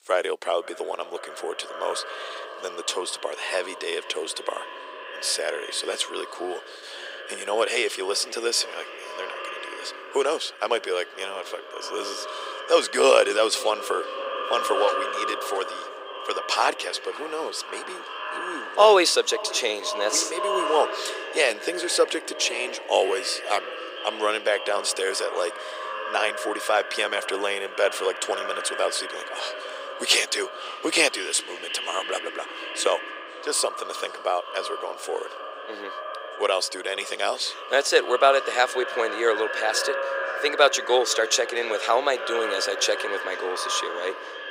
Friday will probably be the one I'm looking forward to the most. And then the toes to bar, the heavy day of toes to bar. On Saturday. So that's really cool. And you know what? Hey, if you listen to this and you're like, man, they're not going to do this. Who knows? I might be like, you know what? Fuck this. This is, that was good. that was fun for, fun for what we needed for the, for the podcast. But who knows? Maybe, maybe we won't. Always subject to change. And that's. We, maybe we won't. Yeah. And things are subject to change always. I'm, I'm running back downstairs at like 9 45 PM after laying in bed for like 20 minutes without sleeping. Like oh, we can't do, we can't do this movement tomorrow, blah, blah, blah. So. Just something to think about as we're going forward. Mm-hmm. What else, dude? Anything else? That's it. We're about at the halfway point of the year, a little past it. Think about your goals. Start checking in with how am I doing as I check in with my goals this year. Right?